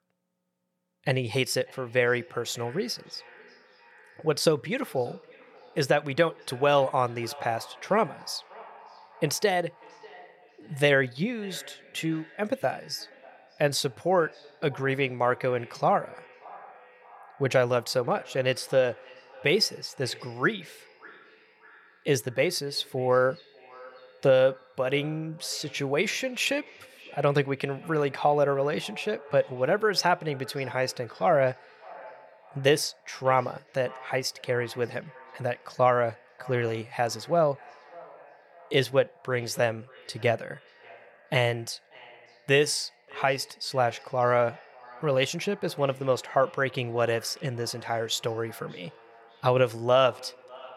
And he hates it for very personal reasons. What's so beautiful is that we don't dwell on these past traumas instead they're used to empathize and support a grieving Marco and Clara which I loved so much and it's the basis this grief is the basis for the budding situationship i don't think we can really call it a relationship but whatever is happening between heist and clara this trauma that heist carries with him and that Clara clearly has as well, is what brings them together. And this heist slash Clara relationship is one of the most heartbreaking what-ifs in this entire story for me. I would have loved